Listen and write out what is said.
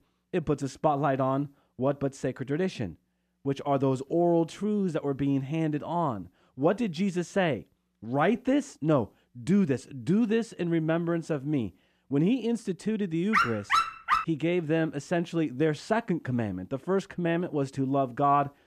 it puts a spotlight on what but sacred tradition, which are those oral truths that were being handed on what did jesus say write this no do this do this in remembrance of me when he instituted the eucharist he gave them essentially their second commandment the first commandment was to love god